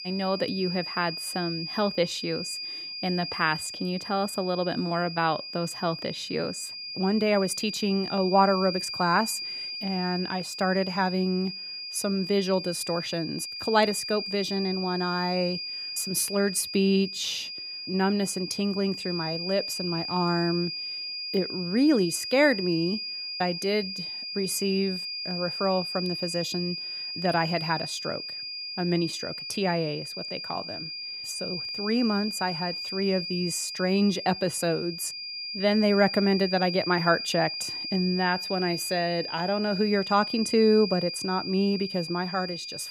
I know that you have had some health issues in the past. Can you tell us a little bit more about those health issues? One day I was teaching a water aerobics class and I started having some visual distortions kaleidoscope vision in one eye, some slurred speech, numbness and tingling through my lips and my arm. It really scared me. I did receive a referral from the physician that I had had a stroke. A mini stroke, a TIA is what they call them. So, three months I had three of these strange episodes. Then they recommended that I get my heart checked. And that's when I said, I don't know who you're talking to, but it's not me because my heart is just